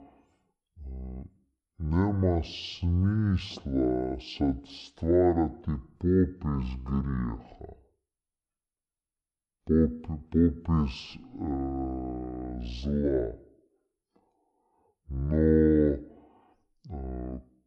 e, nema smisla sad stvarati popis grijeha popi, popis e, zla no e,